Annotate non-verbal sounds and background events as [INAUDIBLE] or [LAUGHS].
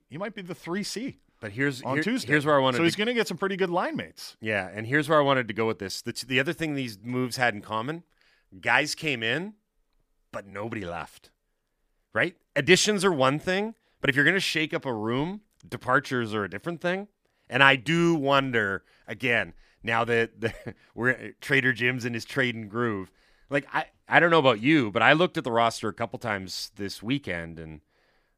he might be the three C. But here's on here, Tuesday. Here's where I wanted. So to he's g- going to get some pretty good line mates. Yeah, and here's where I wanted to go with this. The t- the other thing these moves had in common, guys came in, but nobody left. Right? Additions are one thing, but if you're going to shake up a room, departures are a different thing. And I do wonder again now that the, [LAUGHS] we're Trader Jim's in his trading groove. Like I. I don't know about you, but I looked at the roster a couple times this weekend, and